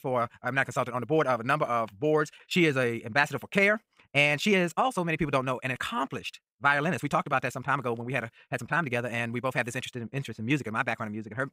for uh, I'm not a consultant on the board of a number of boards. She is a ambassador for Care, and she is also many people don't know an accomplished violinist We talked about that some time ago when we had a had some time together, and we both have this interested in, interest in music, and my background in music, and her